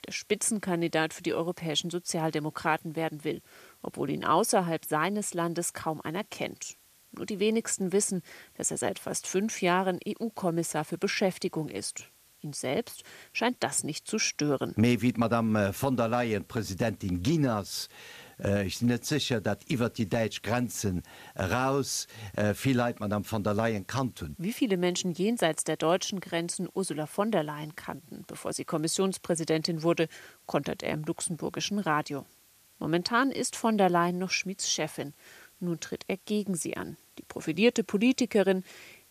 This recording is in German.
der Spitzenkandidat für die europäischen Sozialdemokraten werden will, obwohl ihn außerhalb seines Landes kaum einer kennt? Nur die wenigsten wissen, dass er seit fast fünf Jahren EU-Kommissar für Beschäftigung ist. Ihn selbst scheint das nicht zu stören. Madame von der Leyen, Präsidentin ich bin sicher, dass die raus Madame von der Leyen Wie viele Menschen jenseits der deutschen Grenzen Ursula von der Leyen kannten, bevor sie Kommissionspräsidentin wurde, kontert er im luxemburgischen Radio. Momentan ist von der Leyen noch Schmidts Chefin. Nun tritt er gegen sie an, die profilierte Politikerin